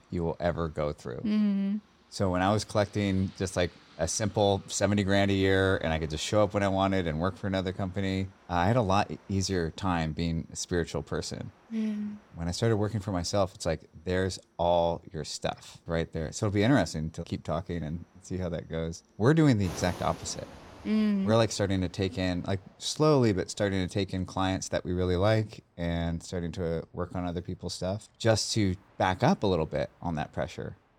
you will ever go through. Mm-hmm. So when I was collecting, just like, a simple 70 grand a year and i could just show up when i wanted and work for another company. I had a lot easier time being a spiritual person. Mm. When i started working for myself, it's like there's all your stuff right there. So it'll be interesting to keep talking and see how that goes. We're doing the exact opposite. Mm. We're like starting to take in like slowly but starting to take in clients that we really like and starting to work on other people's stuff just to back up a little bit on that pressure